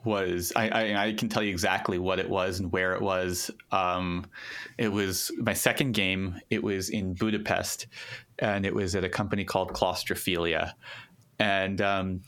was, I, I, I can tell you exactly what it was and where it was. Um, it was my second game. It was in Budapest and it was at a company called claustrophilia and um